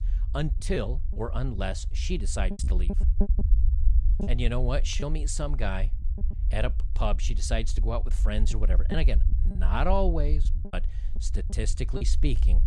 until or unless she decides to leave and you know what she'll meet some guy at a pub she decides to go out with friends or whatever and again not always but statistically speaking